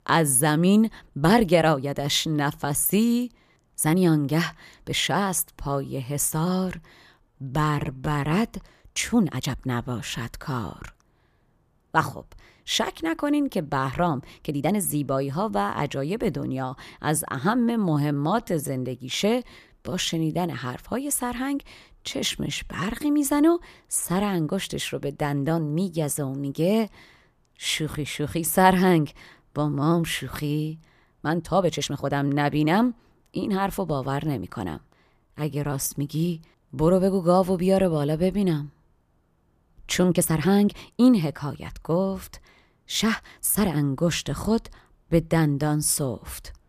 از زمین برگرایدش نفسی زنی به شست پای حصار بربرد چون عجب نباشد کار و خب شک نکنین که بهرام که دیدن زیبایی ها و عجایب دنیا از اهم مهمات زندگیشه با شنیدن حرف های سرهنگ چشمش برقی میزن و سر انگشتش رو به دندان میگزه و میگه شوخی شوخی سرهنگ با مام شوخی من تا به چشم خودم نبینم این حرف باور نمیکنم کنم. اگه راست میگی برو بگو گاو و بیاره بالا ببینم چون که سرهنگ این حکایت گفت شه سر انگشت خود به دندان سفت